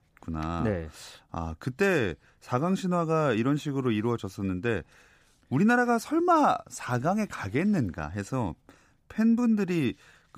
네. 아, 그때 4강 신화가 이런 식으로 이루어졌었는데, 우리나라가 설마 4강에 가겠는가 해서, 팬분들이